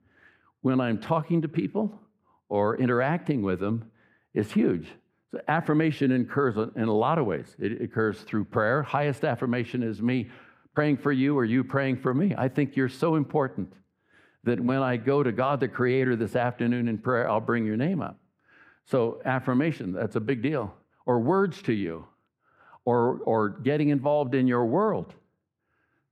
when i'm talking to people or interacting with them is huge so, affirmation occurs in a lot of ways. It occurs through prayer. Highest affirmation is me praying for you or you praying for me. I think you're so important that when I go to God the Creator this afternoon in prayer, I'll bring your name up. So, affirmation, that's a big deal. Or words to you, or, or getting involved in your world.